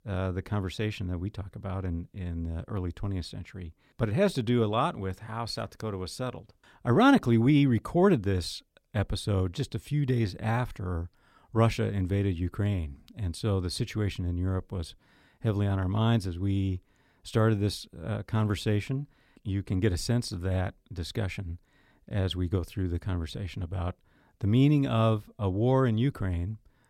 the conversation that we talk about in, in the early 20th century but it has to do a lot with how south dakota was settled ironically we recorded this episode just a few days after russia invaded ukraine and so the situation in europe was heavily on our minds as we Started this uh, conversation. You can get a sense of that discussion as we go through the conversation about the meaning of a war in Ukraine